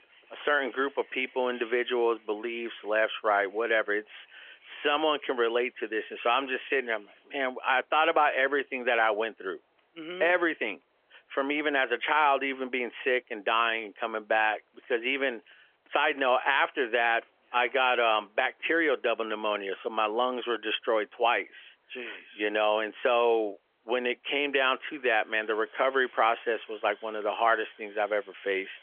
a certain group of people, individuals, beliefs, left, right, whatever. It's someone can relate to this. And so I'm just sitting there, I'm like, man, I thought about everything that I went through, mm-hmm. everything. From even as a child, even being sick and dying and coming back, because even side note, after that, yeah. I got um, bacterial double pneumonia, so my lungs were destroyed twice, Jeez. you know, and so when it came down to that, man, the recovery process was like one of the hardest things I've ever